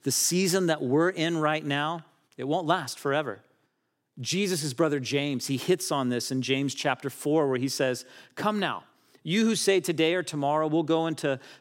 the season that we're in right now it won't last forever jesus' brother james he hits on this in james chapter 4 where he says come now you who say today or tomorrow we'll go into